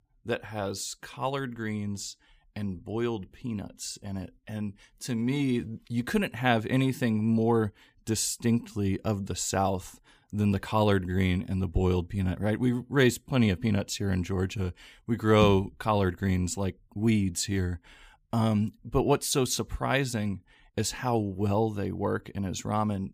that has collard greens and boiled peanuts in it. And to me, you couldn't have anything more distinctly of the South than the collard green and the boiled peanut, right? We raise plenty of peanuts here in Georgia. We grow collard greens like weeds here. Um, but what's so surprising is how well they work in as ramen.